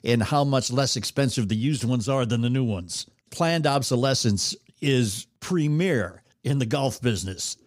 in how much less expensive the used ones are than the new ones. Planned obsolescence is premier in the golf business.